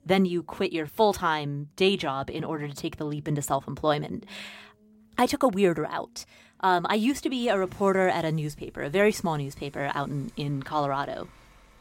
then you quit your full-time day job in order to take the leap into self-employment i took a weird route um, i used to be a reporter at a newspaper a very small newspaper out in, in colorado